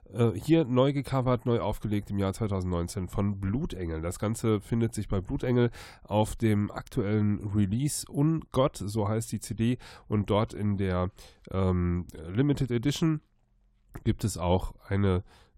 Hier neu gecovert, neu aufgelegt im Jahr 2019 von Blutengel. Das Ganze findet sich bei Blutengel auf dem aktuellen Release Ungott, so heißt die CD. Und dort in der ähm, Limited Edition gibt es auch eine